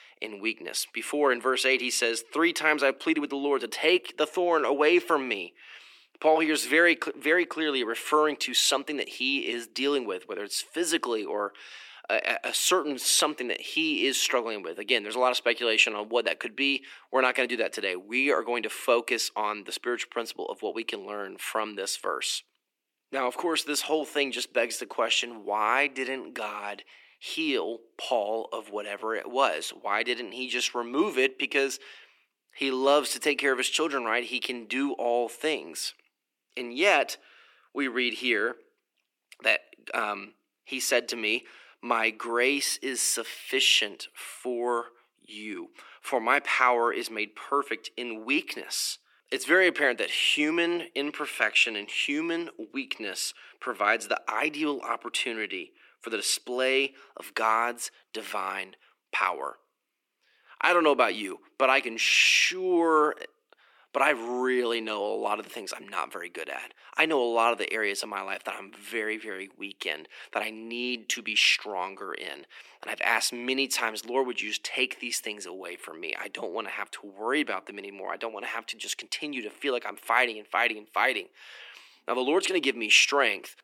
In weakness, before in verse eight, he says three times I pleaded with the Lord to take the thorn away from me. Paul here is very, very clearly referring to something that he is dealing with, whether it's physically or a, a certain something that he is struggling with. Again, there's a lot of speculation on what that could be. We're not going to do that today. We are going to focus on the spiritual principle of what we can learn from this verse. Now, of course, this whole thing just begs the question: Why didn't God? Heal Paul of whatever it was. Why didn't he just remove it? Because he loves to take care of his children, right? He can do all things. And yet, we read here that um, he said to me, My grace is sufficient for you, for my power is made perfect in weakness. It's very apparent that human imperfection and human weakness provides the ideal opportunity for the display of God's divine power. I don't know about you, but I can sure but I really know a lot of the things I'm not very good at. I know a lot of the areas of my life that I'm very, very weak in, that I need to be stronger in. And I've asked many times, Lord, would you just take these things away from me? I don't want to have to worry about them anymore. I don't want to have to just continue to feel like I'm fighting and fighting and fighting. Now, the Lord's going to give me strength,